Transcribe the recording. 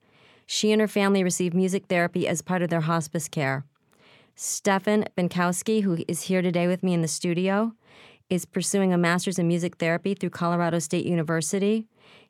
She and her family received music therapy as part of their hospice care. Stefan Benkowski, who is here today with me in the studio, is pursuing a master's in music therapy through Colorado State University.